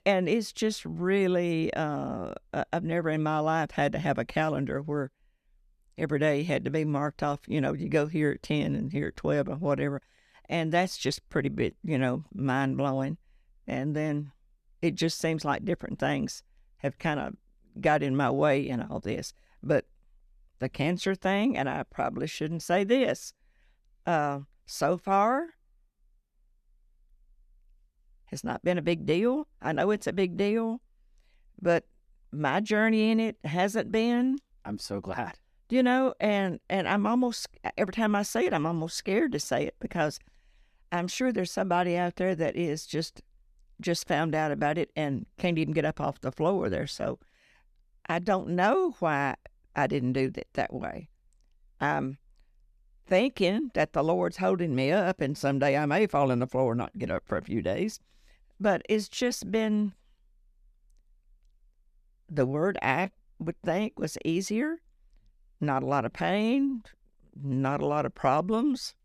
and it's just really, uh, I've never in my life had to have a calendar where. Every day had to be marked off. You know, you go here at ten and here at twelve and whatever, and that's just pretty bit. You know, mind blowing. And then it just seems like different things have kind of got in my way and all this. But the cancer thing, and I probably shouldn't say this, uh, so far has not been a big deal. I know it's a big deal, but my journey in it hasn't been. I'm so glad. I, you know, and and I'm almost every time I say it I'm almost scared to say it because I'm sure there's somebody out there that is just just found out about it and can't even get up off the floor there, so I don't know why I didn't do it that way. I'm thinking that the Lord's holding me up and someday I may fall on the floor and not get up for a few days. But it's just been the word I would think was easier. Not a lot of pain, not a lot of problems